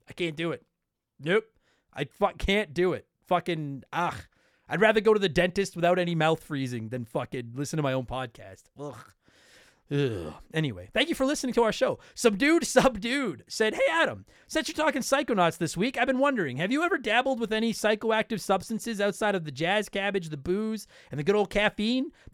I can't do it. Nope. I fu- can't do it. Fucking, ah. I'd rather go to the dentist without any mouth freezing than fucking listen to my own podcast. Ugh. ugh. Anyway, thank you for listening to our show. Subdued Subdued said, Hey, Adam, since you're talking psychonauts this week, I've been wondering, have you ever dabbled with any psychoactive substances outside of the jazz cabbage, the booze, and the good old caffeine?